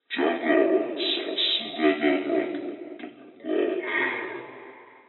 ジャガーさすがだなと思ったのが、はい